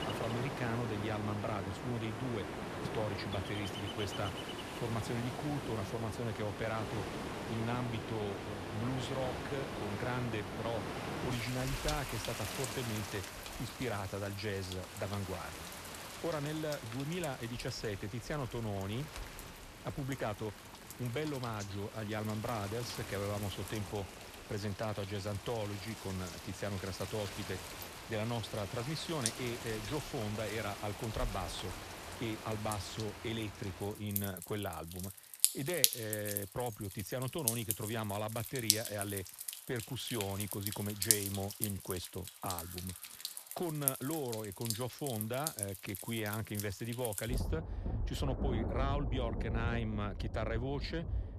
afroamericano degli Allman Brothers, uno dei due storici batteristi di questa formazione di culto, una formazione che ha operato in un ambito eh, blues rock con grande però originalità che è stata fortemente ispirata dal jazz d'avanguardia. Ora nel 2017 Tiziano Tononi ha pubblicato un bel omaggio agli Alman Brothers che avevamo a suo tempo presentato a Jazz Anthology con Tiziano che era stato ospite della nostra trasmissione e Joe eh, Fonda era al contrabbasso e al basso elettrico in uh, quell'album ed è eh, proprio Tiziano Tononi che troviamo alla batteria e alle Percussioni, così come Jaimo in questo album. Con loro e con Gio Fonda, eh, che qui è anche in veste di vocalist, ci sono poi Raoul Bjorkenheim, chitarra e voce,